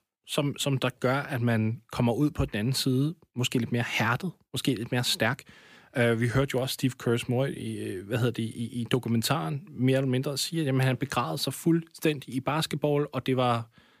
som som der gør, at man kommer ud på den anden side, måske lidt mere hærdet, måske lidt mere stærk. Uh, vi hørte jo også Steve Kerrs mor i i dokumentaren mere eller mindre at sige, at han begravede sig fuldstændig i basketball, og det var